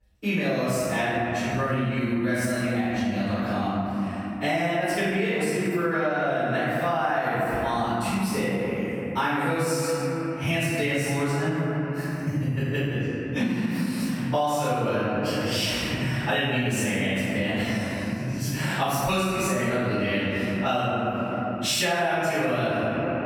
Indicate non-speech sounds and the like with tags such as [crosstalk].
email us at at gmail.com. And that's going to be it. We'll see you for uh, night five on Tuesday. I'm your host, Handsome Dan Salors. Now, [laughs] also, uh, I didn't mean to say Handsome Dan. [laughs] [laughs] I'm supposed to be saying ugly, Dad. Uh, shout out to uh,